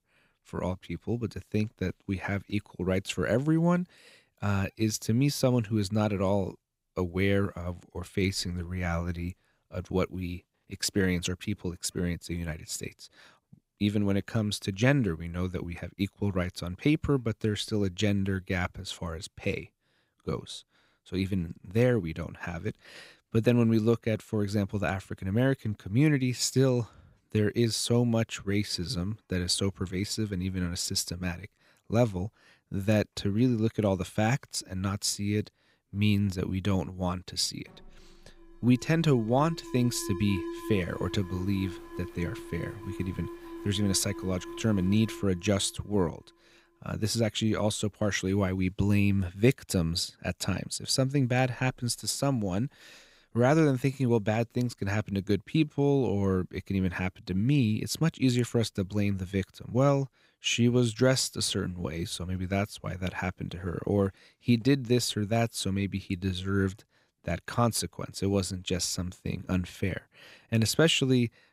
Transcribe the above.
for all people, but to think that we have equal rights for everyone uh, is to me someone who is not at all aware of or facing the reality of what we experience or people experience in the United States. Even when it comes to gender, we know that we have equal rights on paper, but there's still a gender gap as far as pay goes. So even there we don't have it. But then when we look at for example the African American community, still there is so much racism that is so pervasive and even on a systematic level that to really look at all the facts and not see it means that we don't want to see it we tend to want things to be fair or to believe that they are fair we could even there's even a psychological term a need for a just world uh, this is actually also partially why we blame victims at times if something bad happens to someone rather than thinking well bad things can happen to good people or it can even happen to me it's much easier for us to blame the victim well she was dressed a certain way so maybe that's why that happened to her or he did this or that so maybe he deserved that consequence. It wasn't just something unfair. And especially